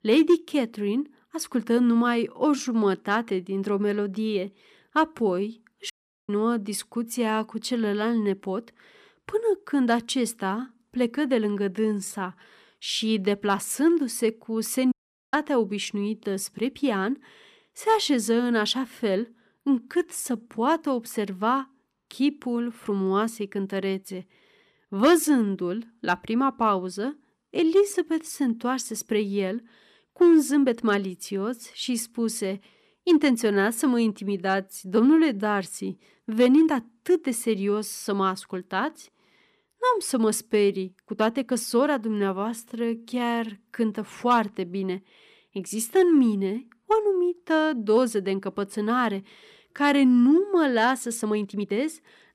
Lady Catherine ascultă numai o jumătate dintr-o melodie, apoi își continuă discuția cu celălalt nepot până când acesta plecă de lângă dânsa și, deplasându-se cu seninătatea obișnuită spre pian, se așeză în așa fel încât să poată observa chipul frumoasei cântărețe. Văzându-l la prima pauză, Elizabeth se întoarse spre el cu un zâmbet malițios și spuse: Intenționați să mă intimidați, domnule Darcy, venind atât de serios să mă ascultați? N-am să mă sperii, cu toate că sora dumneavoastră chiar cântă foarte bine. Există în mine o anumită doză de încăpățânare care nu mă lasă să mă intimidez